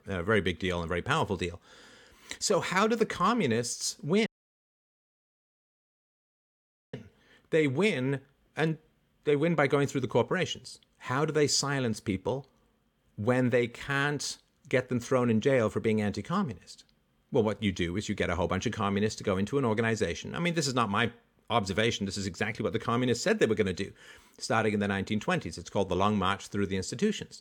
a very big deal and a very powerful deal. So, how do the communists win? They win and they win by going through the corporations. How do they silence people when they can't get them thrown in jail for being anti communist? Well, what you do is you get a whole bunch of communists to go into an organization. I mean, this is not my observation. This is exactly what the communists said they were going to do starting in the 1920s. It's called the Long March Through the Institutions.